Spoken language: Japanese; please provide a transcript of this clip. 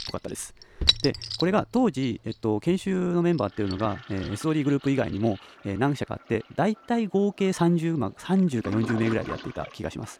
ぽかったです。で、これが当時、えっと、研修のメンバーっていうのが、えー、SOD グループ以外にも、えー、何社かあって、だいたい合計三十、ま三、あ、十か四十名ぐらいでやっていた気がします